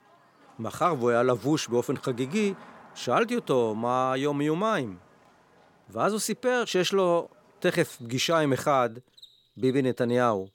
מאחר והוא היה לבוש באופן חגיגי, שאלתי אותו מה היום מיומיים. ואז הוא סיפר שיש לו תכף פגישה עם אחד, ביבי נתניהו,